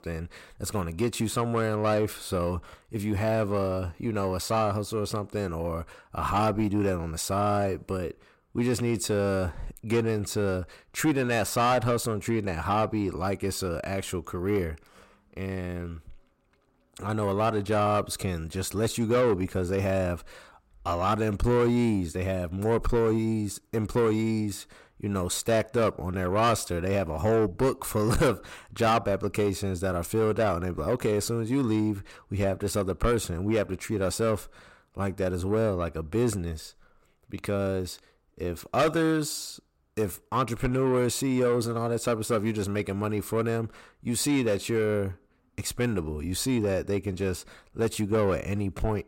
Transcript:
that's going to get you somewhere in life So if you have a, you know, a side hustle or something Or a hobby, do that on the side But we just need to get into treating that side hustle And treating that hobby like it's a actual career And I know a lot of jobs can just let you go Because they have a lot of employees they have more employees employees you know stacked up on their roster they have a whole book full of job applications that are filled out and they're like okay as soon as you leave we have this other person we have to treat ourselves like that as well like a business because if others if entrepreneurs ceos and all that type of stuff you're just making money for them you see that you're expendable. You see that they can just let you go at any point